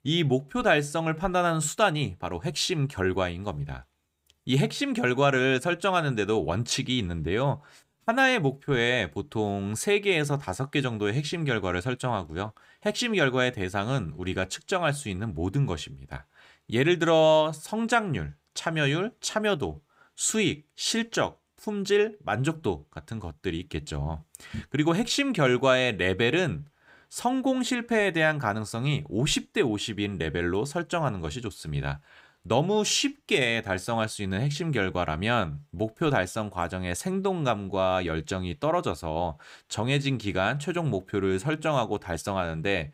이 목표 달성을 판단하는 수단이 바로 핵심 결과인 겁니다. 이 핵심 결과를 설정하는데도 원칙이 있는데요. 하나의 목표에 보통 3개에서 5개 정도의 핵심 결과를 설정하고요. 핵심 결과의 대상은 우리가 측정할 수 있는 모든 것입니다. 예를 들어 성장률, 참여율, 참여도, 수익, 실적, 품질, 만족도 같은 것들이 있겠죠. 그리고 핵심 결과의 레벨은 성공, 실패에 대한 가능성이 50대 50인 레벨로 설정하는 것이 좋습니다. 너무 쉽게 달성할 수 있는 핵심 결과라면 목표 달성 과정의 생동감과 열정이 떨어져서 정해진 기간 최종 목표를 설정하고 달성하는데